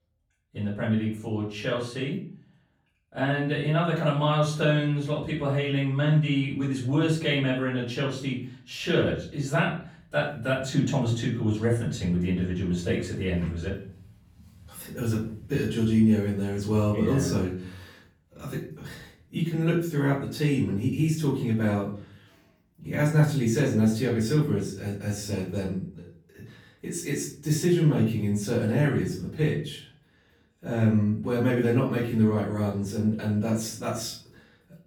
in the Premier League for Chelsea, and in other kind of milestones, a lot of people hailing Mandy with his worst game ever in a Chelsea shirt. Is that, that that's who Thomas Tuchel was referencing with the individual mistakes at the end, was it? I think there was a bit of Jorginho in there as well, but yeah. also I think you can look throughout the team and he he's talking about. Yeah, as Natalie says, and as Tiago Silva has has said, then it's it's decision making in certain areas of the pitch um, where maybe they're not making the right runs, and, and that's that's